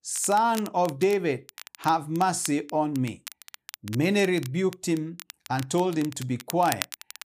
son of David, have mercy on me. Many rebuked him. And told him to be quiet,